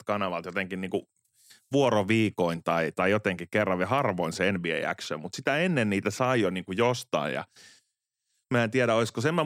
kanavalta jotenkin niin kuin vuoroviikoin viikoin tai, tai jotenkin kerran, ja harvoin se NBA Action, mutta sitä ennen niitä sai jo niin jostain, ja mä en tiedä, olisiko se, mä